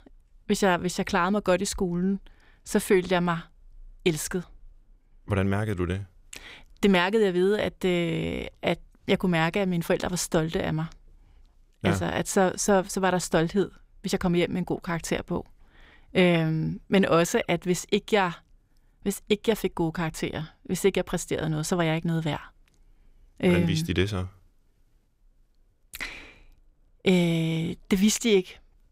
hvis jeg, hvis jeg klarede mig godt i skolen, så følte jeg mig elsket. Hvordan mærkede du det? Det mærkede jeg ved at vide, at, øh, at jeg kunne mærke, at mine forældre var stolte af mig. Ja. Altså, at så, så, så var der stolthed, hvis jeg kom hjem med en god karakter på. Øh, men også at hvis ikke, jeg, hvis ikke jeg fik gode karakterer, hvis ikke jeg præsterede noget, så var jeg ikke noget værd. Hvordan vidste de det så? Øh, det vidste de ikke,